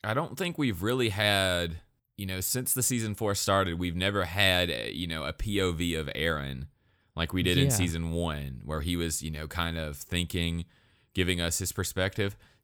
I don't think we've really had you know since the season four started. We've never had a, you know a POV of Aaron like we did in yeah. season one where he was you know kind of thinking giving us his perspective